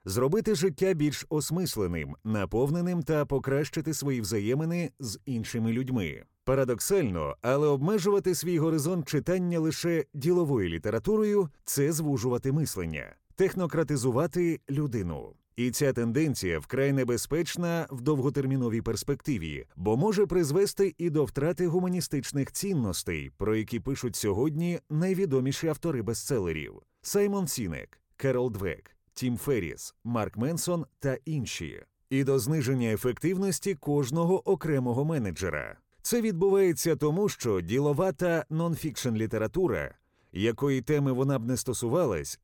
Зробити життя більш осмисленим, наповненим та покращити свої взаємини з іншими людьми, парадоксально, але обмежувати свій горизонт читання лише діловою літературою це звужувати мислення, технократизувати людину, і ця тенденція вкрай небезпечна в довготерміновій перспективі, бо може призвести і до втрати гуманістичних цінностей, про які пишуть сьогодні найвідоміші автори бестселерів – Саймон Сінек Керол Двек. Тім Ферріс, Марк Менсон та інші, і до зниження ефективності кожного окремого менеджера. Це відбувається тому, що діловата нонфікшн література якої теми вона б не стосувалась,